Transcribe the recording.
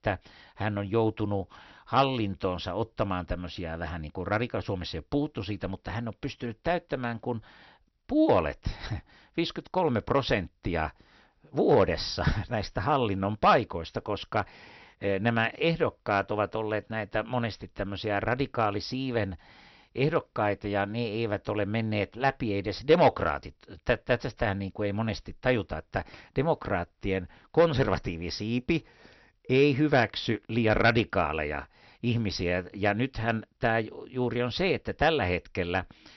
hän on joutunut hallintoonsa ottamaan tämmöisiä vähän niin kuin radikaali. puuttu siitä, mutta hän on pystynyt täyttämään kuin puolet, 53 prosenttia vuodessa näistä hallinnon paikoista, koska nämä ehdokkaat ovat olleet näitä monesti tämmöisiä radikaalisiiven ehdokkaita ja ne eivät ole menneet läpi edes demokraatit, Tätä, tästähän niin ei monesti tajuta, että demokraattien konservatiivisiipi ei hyväksy liian radikaaleja ihmisiä ja nythän tämä juuri on se, että tällä hetkellä ö,